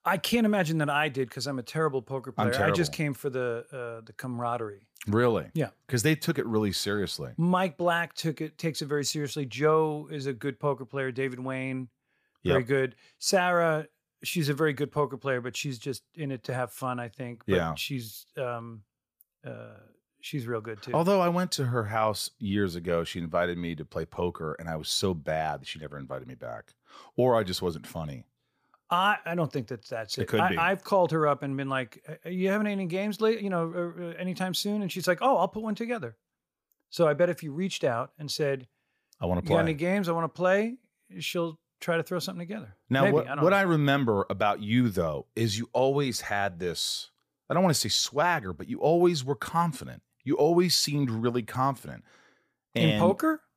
I can't imagine that I did because I'm a terrible poker player. I'm terrible. I just came for the uh, the camaraderie. Really? Yeah. Because they took it really seriously. Mike Black took it takes it very seriously. Joe is a good poker player. David Wayne, very yep. good. Sarah, she's a very good poker player, but she's just in it to have fun. I think. But yeah. She's um, uh, she's real good too. Although I went to her house years ago, she invited me to play poker, and I was so bad that she never invited me back. Or I just wasn't funny. I, I don't think that that's it. it I, I've called her up and been like, "You having any games? Late, you know, anytime soon?" And she's like, "Oh, I'll put one together." So I bet if you reached out and said, "I want to play you got any games, I want to play," she'll try to throw something together. Now, Maybe, what, I, what I remember about you though is you always had this. I don't want to say swagger, but you always were confident. You always seemed really confident. And in poker,